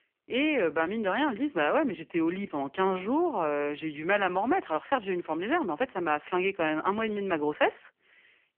Et ben mine de rien, elles disent ben « Ouais, mais j'étais au lit pendant 15 jours, euh, j'ai eu du mal à m'en remettre. » Alors certes, j'ai une forme légère, mais en fait, ça m'a flingué quand même un mois et demi de ma grossesse.